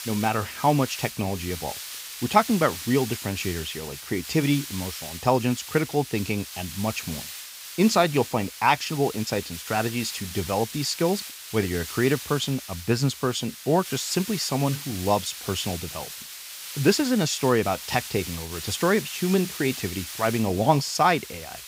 no matter how much technology evolves. We're talking about real differentiators here like creativity, emotional intelligence, critical thinking, and much more. Inside, you'll find actionable insights and strategies to develop these skills, whether you're a creative person, a business person, or just simply someone who loves personal development. This isn't a story about tech taking over. It's a story of human creativity thriving alongside AI.